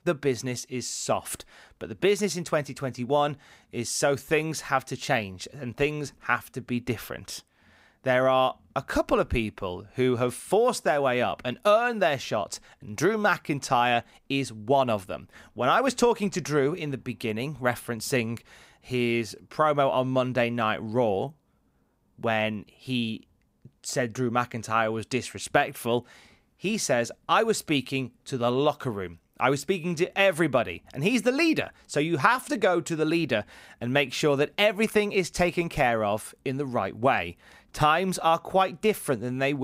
the business is soft. But the business in 2021 is so things have to change and things have to be different. There are a couple of people who have forced their way up and earned their shot, and Drew McIntyre is one of them. When I was talking to Drew in the beginning referencing his promo on Monday Night Raw when he said Drew McIntyre was disrespectful, he says, "I was speaking to the locker room. I was speaking to everybody, and he's the leader, so you have to go to the leader and make sure that everything is taken care of in the right way." Times are quite different than they